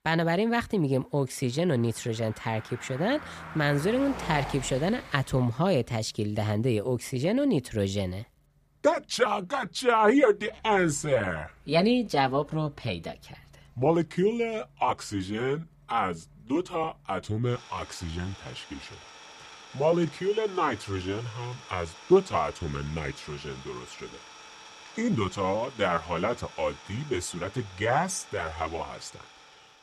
بنابراین وقتی میگیم اکسیژن و نیتروژن ترکیب شدن منظورمون ترکیب شدن اتم های تشکیل دهنده اکسیژن و نیتروژنه ده جا، ده جا. یعنی جواب رو پیدا کرد. مولکول اکسیژن از دو تا اتم اکسیژن تشکیل شده. مولکول نایتروژن هم از دو تا اتم نایتروژن درست شده. این دوتا در حالت عادی به صورت گس در هوا هستند